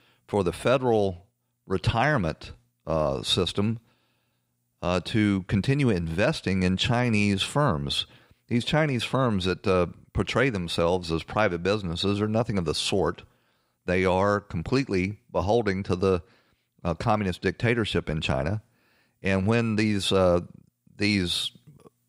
for the federal retirement uh, system uh, to continue investing in Chinese firms these chinese firms that uh, portray themselves as private businesses are nothing of the sort they are completely beholden to the uh, communist dictatorship in china and when these uh, these